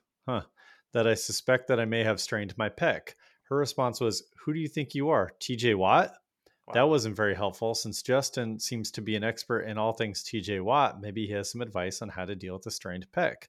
huh, that I suspect that I may have strained my pec. Her response was, "Who do you think you are, TJ Watt?" Wow. That wasn't very helpful, since Justin seems to be an expert in all things TJ Watt. Maybe he has some advice on how to deal with a strained pec.